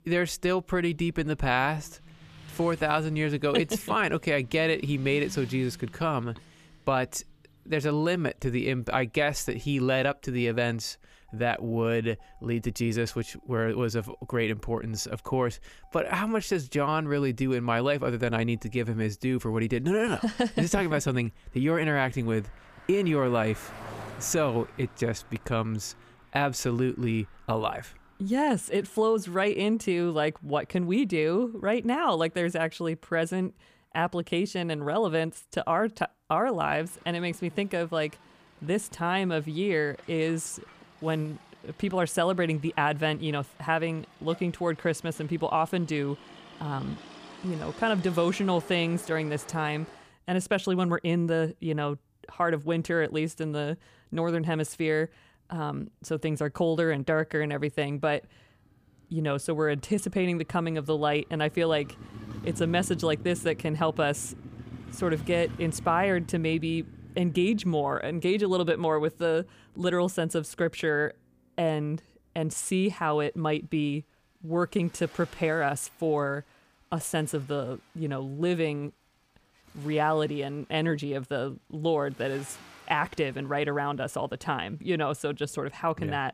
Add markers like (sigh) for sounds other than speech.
they're still pretty deep in the past 4000 years ago it's fine (laughs) okay i get it he made it so jesus could come but there's a limit to the imp- I guess that he led up to the events that would lead to Jesus, which were was of great importance, of course. But how much does John really do in my life other than I need to give him his due for what he did? No, no, no. no. (laughs) He's just talking about something that you're interacting with in your life, so it just becomes absolutely alive. Yes. It flows right into like what can we do right now? Like there's actually present Application and relevance to our t- our lives, and it makes me think of like this time of year is when people are celebrating the advent, you know, having looking toward Christmas, and people often do, um, you know, kind of devotional things during this time, and especially when we're in the you know heart of winter, at least in the northern hemisphere, um, so things are colder and darker and everything, but you know, so we're anticipating the coming of the light, and I feel like. It's a message like this that can help us sort of get inspired to maybe engage more engage a little bit more with the literal sense of scripture and and see how it might be working to prepare us for a sense of the you know living reality and energy of the Lord that is active and right around us all the time you know so just sort of how can yeah.